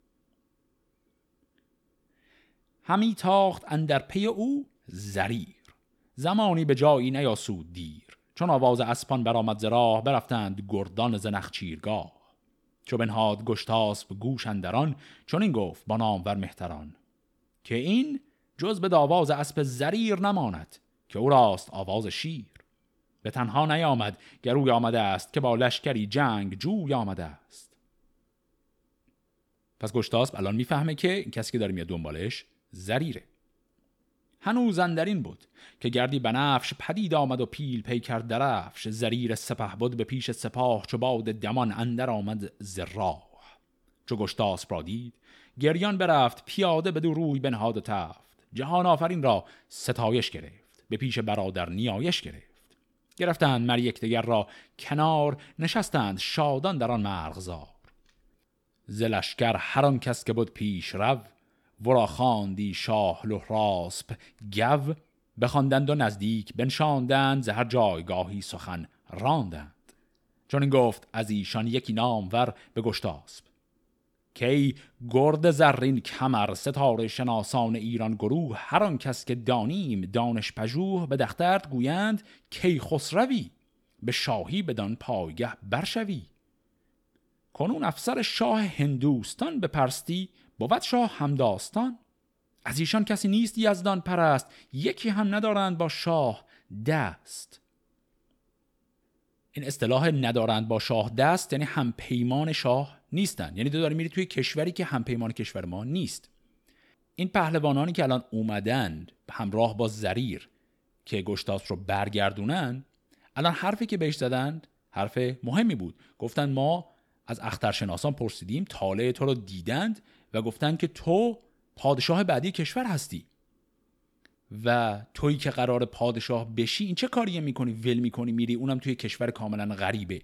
همی تاخت اندر پی او زریر زمانی به جایی نیاسود دیر چون آواز اسپان برآمد راه برفتند گردان زنخچیرگاه چیرگاه چو بنهاد گشتاس گوش اندران. چون این گفت با نام ور مهتران که این جز به داواز دا اسب زریر نماند که او راست آواز شیر به تنها نیامد گروی آمده است که با لشکری جنگ جوی آمده است پس گشتاس الان میفهمه که کسی که داره میاد دنبالش زریره هنوز اندرین بود که گردی به نفش پدید آمد و پیل پی کرد درفش زریر سپه بود به پیش سپاه چو باد دمان اندر آمد زراح چو گشتاس را دید گریان برفت پیاده به دو روی بنهاد و تفت جهان آفرین را ستایش گرفت به پیش برادر نیایش گرفت گرفتند مر یکدیگر را کنار نشستند شادان در آن مرغزار زلشکر هر آن کس که بود پیش رو ورا خاندی شاه لحراسپ گو بخاندند و نزدیک بنشاندند زهر جایگاهی سخن راندند چون این گفت از ایشان یکی نام به گشتاسب کی گرد زرین کمر ستاره شناسان ایران گروه هران کس که دانیم دانش پژوه به دخترت گویند کی خسروی به شاهی بدان پایگه برشوی کنون افسر شاه هندوستان به پرستی بود شاه هم داستان از ایشان کسی نیست یزدان پرست یکی هم ندارند با شاه دست این اصطلاح ندارند با شاه دست یعنی هم پیمان شاه نیستن یعنی دو داری میری توی کشوری که هم پیمان کشور ما نیست این پهلوانانی که الان به همراه با زریر که گشتاس رو برگردونن الان حرفی که بهش زدند حرف مهمی بود گفتن ما از اخترشناسان پرسیدیم تاله تو رو دیدند و گفتن که تو پادشاه بعدی کشور هستی و توی که قرار پادشاه بشی این چه کاریه میکنی ول میکنی میری اونم توی کشور کاملا غریبه